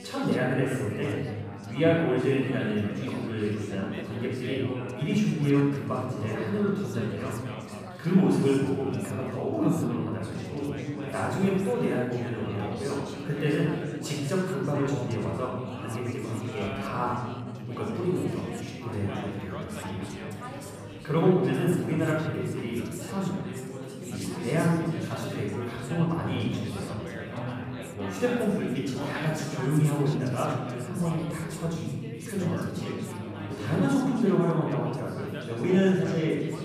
첫 내한을 했을 때 'We Are Golden'이라는 이 곡을 부르자 관객들이 미리 준비해 온 금박지를 하늘로 던졌대요. 그 모습을 보고 미카가 너무 감동을 받아가지고 나중에 또 내한 공연을 오게 됐고요. 그때는 직접 금박을 준비해 와서 관객들과 함께 다 이걸 뿌리면서 노래를 부르기도 했다고 합니다. 그러고 보면은 우리나라 관객들이 참이 내한 가수들에게 감동을 많이 준대요. 뭐 휴대폰 불빛이 다 같이 조용히 하고 있다가 한 번에 딱 켜준, 켜준다든지 뭐 다양한 소품들을 활용한다고 하더라고요. 근데 우리는 사실